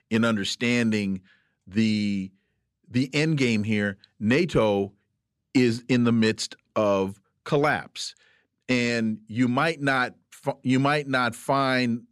in understanding the the end game here nato is in the midst of collapse and you might not you might not find